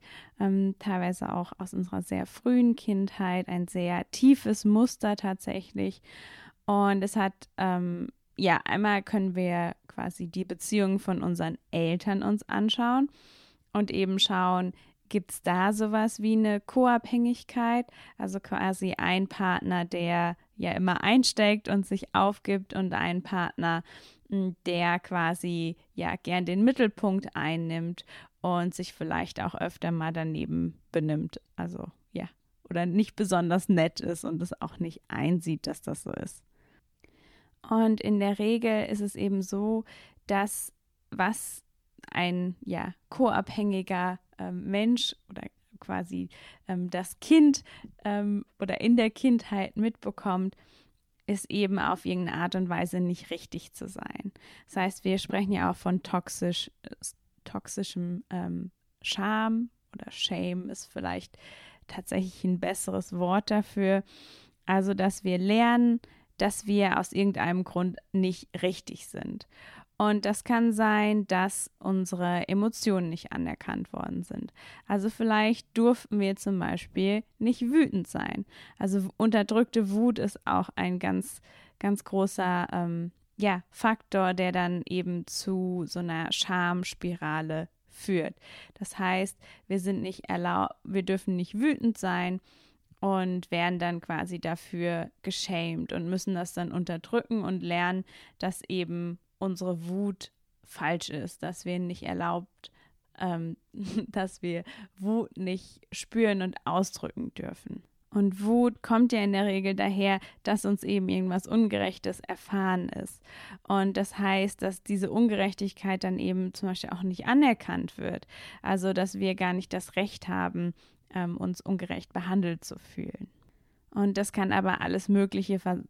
ähm, teilweise auch aus unserer sehr frühen Kindheit, ein sehr tiefes Muster tatsächlich. Und es hat, ähm, ja, einmal können wir quasi die Beziehungen von unseren Eltern uns anschauen und eben schauen, Gibt es da sowas wie eine Koabhängigkeit? Also quasi ein Partner, der ja immer einsteckt und sich aufgibt und ein Partner, der quasi ja gern den Mittelpunkt einnimmt und sich vielleicht auch öfter mal daneben benimmt. Also ja, oder nicht besonders nett ist und es auch nicht einsieht, dass das so ist. Und in der Regel ist es eben so, dass was ein ja, koabhängiger Mensch oder quasi ähm, das Kind ähm, oder in der Kindheit mitbekommt, ist eben auf irgendeine Art und Weise nicht richtig zu sein. Das heißt, wir sprechen ja auch von toxisch, äh, toxischem ähm, Scham oder Shame ist vielleicht tatsächlich ein besseres Wort dafür. Also, dass wir lernen, dass wir aus irgendeinem Grund nicht richtig sind. Und das kann sein, dass unsere Emotionen nicht anerkannt worden sind. Also vielleicht dürfen wir zum Beispiel nicht wütend sein. Also unterdrückte Wut ist auch ein ganz, ganz großer ähm, ja, Faktor, der dann eben zu so einer Schamspirale führt. Das heißt, wir sind nicht erlaubt, wir dürfen nicht wütend sein und werden dann quasi dafür geschämt und müssen das dann unterdrücken und lernen, dass eben unsere Wut falsch ist, dass wir nicht erlaubt, ähm, dass wir Wut nicht spüren und ausdrücken dürfen. Und Wut kommt ja in der Regel daher, dass uns eben irgendwas Ungerechtes erfahren ist. Und das heißt, dass diese Ungerechtigkeit dann eben zum Beispiel auch nicht anerkannt wird. Also, dass wir gar nicht das Recht haben, ähm, uns ungerecht behandelt zu fühlen. Und das kann aber alles Mögliche